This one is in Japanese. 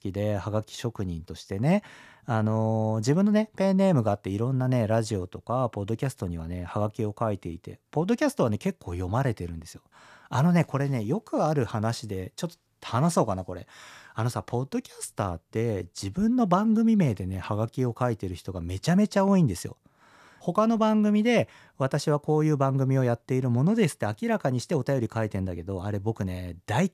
きでハガキ職人としてねあのー、自分のねペンネームがあっていろんなねラジオとかポッドキャストにはねハガキを書いていてポッドキャストはね結構読まれてるんですよあのねこれねよくある話でちょっと話そうかなこれあのさポッドキャスターって自分の番組名でねハガキを書いてる人がめちゃめちゃ多いんですよ他の番組で私はこういう番組をやっているものですって明らかにしてお便り書いてんだけど、あれ僕ね、大